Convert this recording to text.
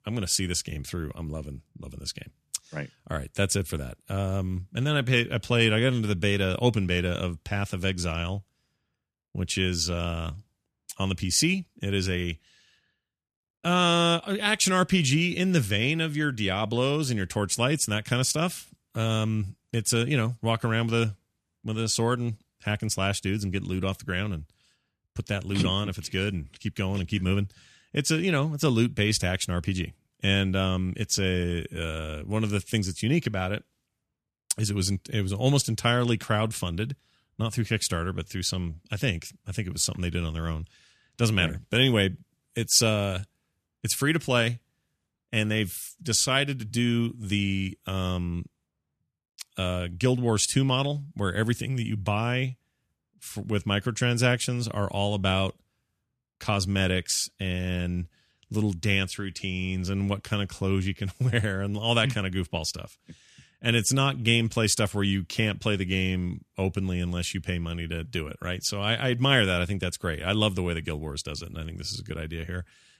I'm going to see this game through. I'm loving, loving this game. Right. All right. That's it for that. Um, and then I paid, I played, I got into the beta, open beta of Path of Exile. Which is uh, on the PC. It is a uh, action RPG in the vein of your Diablos and your Torchlights and that kind of stuff. Um, it's a you know walk around with a with a sword and hack and slash dudes and get loot off the ground and put that loot on if it's good and keep going and keep moving. It's a you know it's a loot based action RPG and um, it's a uh, one of the things that's unique about it is it was it was almost entirely crowdfunded not through kickstarter but through some i think i think it was something they did on their own doesn't matter right. but anyway it's uh it's free to play and they've decided to do the um uh guild wars 2 model where everything that you buy for, with microtransactions are all about cosmetics and little dance routines and what kind of clothes you can wear and all that mm-hmm. kind of goofball stuff and it's not gameplay stuff where you can't play the game openly unless you pay money to do it, right? So I, I admire that. I think that's great. I love the way that Guild Wars does it, and I think this is a good idea here